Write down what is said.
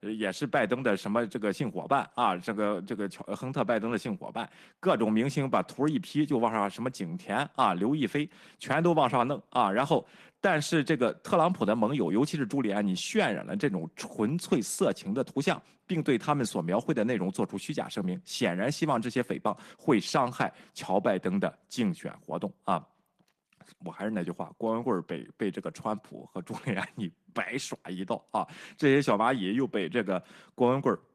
也是拜登的什么这个性伙伴啊，这个这个乔亨特拜登的性伙伴，各种明星把图一 P 就往上什么景甜啊、刘亦菲全都往上弄啊，然后，但是这个特朗普的盟友，尤其是朱莉安，你渲染了这种纯粹色情的图像，并对他们所描绘的内容做出虚假声明，显然希望这些诽谤会伤害乔拜登的竞选活动啊。我还是那句话，郭文贵被被这个川普和朱令安你白耍一道啊，这些小蚂蚁又被这个郭文贵